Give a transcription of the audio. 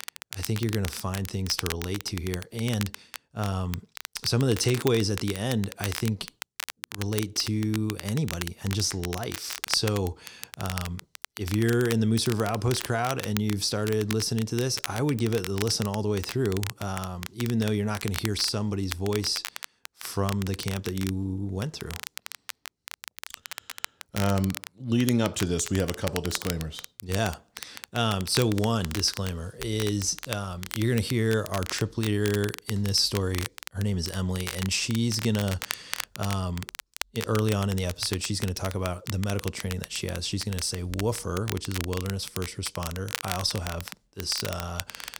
i think you're going to find things to relate to here and um some of the takeaways at the end i think Relate to anybody and just life. So, um, if you're in the Moose River Outpost crowd and you've started listening to this, I would give it the listen all the way through, um, even though you're not going to hear somebody's voice from the camp that you went through. Um, leading up to this, we have a couple disclaimers. Yeah. Um, so, one disclaimer is um, you're going to hear our trip leader in this story. Her name is Emily, and she's going to um, early on in the episode, she's going to talk about the medical training that she has. She's going to say woofer, which is a wilderness first responder. I also have this